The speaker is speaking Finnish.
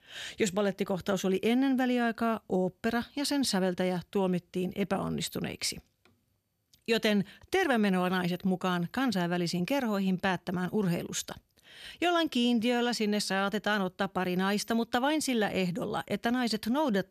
Jos ballettikohtaus oli ennen väliaikaa, ooppera ja sen säveltäjä tuomittiin epäonnistuneiksi. Joten terveeno naiset mukaan kansainvälisiin kerhoihin päättämään urheilusta jollain kiintiöllä sinne saatetaan ottaa pari naista, mutta vain sillä ehdolla, että naiset